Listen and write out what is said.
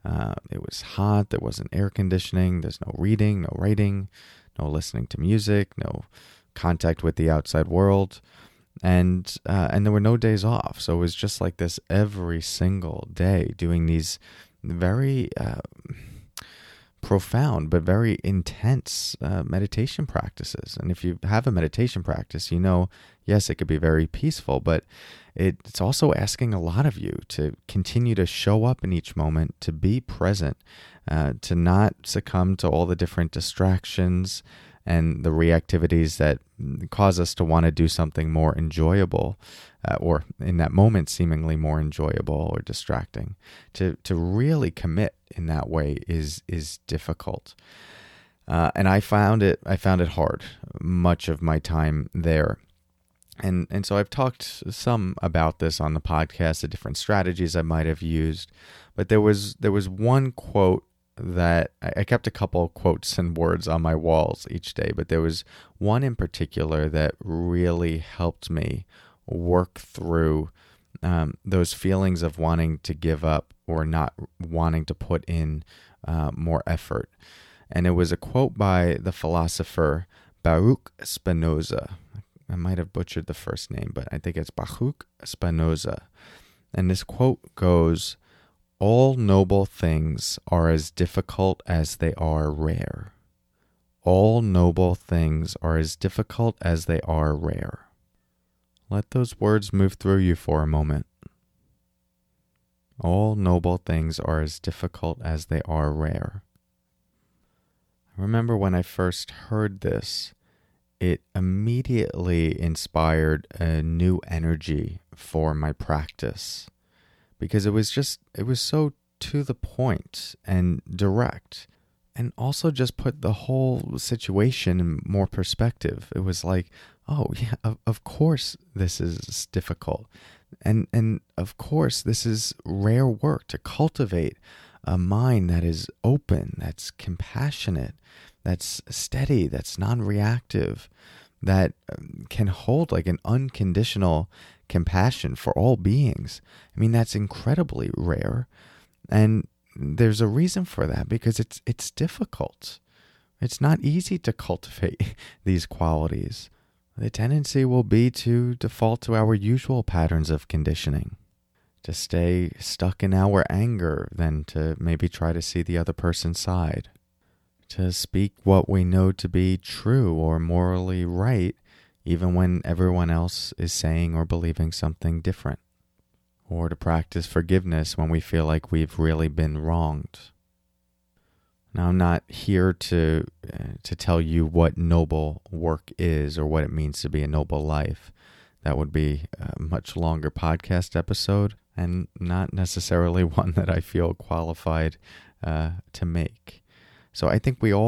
Uh, it was hot. There wasn't air conditioning. There's no reading, no writing, no listening to music, no contact with the outside world, and uh, and there were no days off. So it was just like this every single day, doing these. Very uh, profound, but very intense uh, meditation practices. And if you have a meditation practice, you know, yes, it could be very peaceful, but it's also asking a lot of you to continue to show up in each moment, to be present, uh, to not succumb to all the different distractions. And the reactivities that cause us to want to do something more enjoyable, uh, or in that moment seemingly more enjoyable or distracting, to to really commit in that way is is difficult. Uh, and I found it I found it hard much of my time there, and and so I've talked some about this on the podcast, the different strategies I might have used, but there was there was one quote. That I kept a couple of quotes and words on my walls each day, but there was one in particular that really helped me work through um, those feelings of wanting to give up or not wanting to put in uh, more effort. And it was a quote by the philosopher Baruch Spinoza. I might have butchered the first name, but I think it's Baruch Spinoza. And this quote goes, all noble things are as difficult as they are rare. All noble things are as difficult as they are rare. Let those words move through you for a moment. All noble things are as difficult as they are rare. I remember when I first heard this, it immediately inspired a new energy for my practice. Because it was just, it was so to the point and direct, and also just put the whole situation in more perspective. It was like, oh, yeah, of, of course, this is difficult. And, and of course, this is rare work to cultivate a mind that is open, that's compassionate, that's steady, that's non reactive, that can hold like an unconditional compassion for all beings. I mean that's incredibly rare and there's a reason for that because it's it's difficult. It's not easy to cultivate these qualities. The tendency will be to default to our usual patterns of conditioning, to stay stuck in our anger than to maybe try to see the other person's side, to speak what we know to be true or morally right. Even when everyone else is saying or believing something different, or to practice forgiveness when we feel like we've really been wronged. Now, I'm not here to, uh, to tell you what noble work is or what it means to be a noble life. That would be a much longer podcast episode and not necessarily one that I feel qualified uh, to make. So, I think we